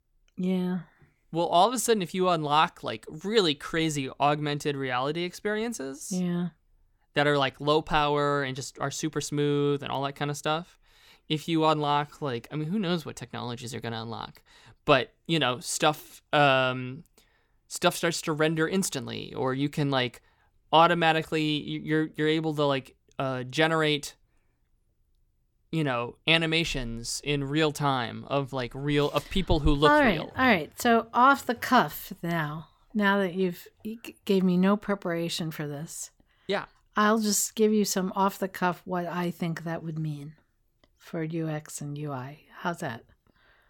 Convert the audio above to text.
Yeah. Well, all of a sudden if you unlock like really crazy augmented reality experiences, yeah that are like low power and just are super smooth and all that kind of stuff if you unlock like i mean who knows what technologies are going to unlock but you know stuff um, stuff starts to render instantly or you can like automatically you're you're able to like uh, generate you know animations in real time of like real of people who look all right. real all right so off the cuff now now that you've gave me no preparation for this yeah I'll just give you some off the cuff what I think that would mean for UX and UI. How's that?